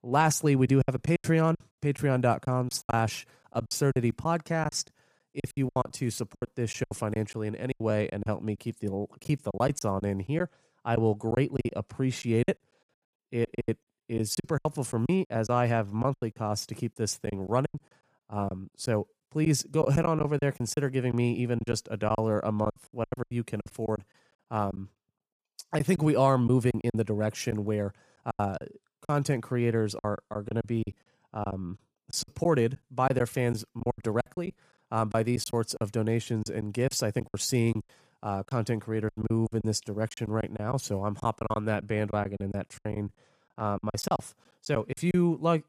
lastly, we do have a Patreon. Patreon.com/slash/absurditypodcast. If you want to support this show financially in any way and help me keep the keep the lights on in here, I will greatly appreciate it. It, it is super helpful for me as I have monthly costs to keep this thing running. Um, so please go head on over there. Consider giving me even just a dollar a month, whatever you can afford. Um, I think we are moving in the direction where uh, content creators are are going to be um, supported by their fans more directly. Uh, by these sorts of donations and gifts, I think we're seeing uh, content creators move in this direction right now. So I'm hopping on that bandwagon and that train uh, myself. So if you like,